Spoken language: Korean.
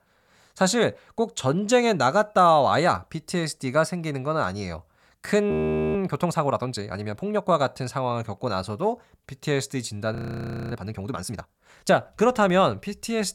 사실 꼭 전쟁에 나갔다 와야 PTSD가 생기는 건 아니에요. 큰 교통사고라든지 아니면 폭력과 같은 상황을 겪고 나서도 PTSD 진단을 받는 경우도 많습니다. 자, 그렇다면